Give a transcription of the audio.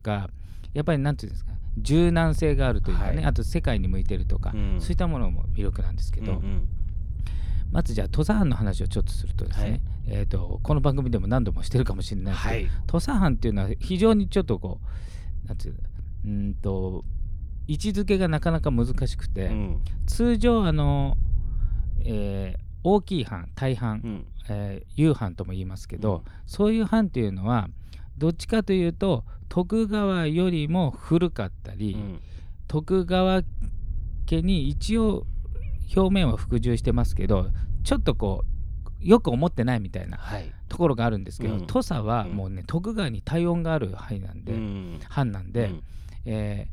か、うんやっぱりなんてうんですか柔軟性があるというかね、はい、あと世界に向いてるとか、うん、そういったものも魅力なんですけど、うんうん、まずじゃあ土佐藩の話をちょっとするとですね、はいえー、とこの番組でも何度もしてるかもしれないけど、はい、土佐藩っていうのは非常にちょっとこう,なんてうんと位置づけがなかなか難しくて、うん、通常あの、えー、大きい藩大藩夕、うんえー、藩とも言いますけど、うん、そういう藩っていうのは。どっちかというと徳川よりも古かったり、うん、徳川家に一応表面は服従してますけどちょっとこうよく思ってないみたいな、はい、ところがあるんですけど、うん、土佐はもうね徳川に体温がある藩なんで,、うんなんでうんえ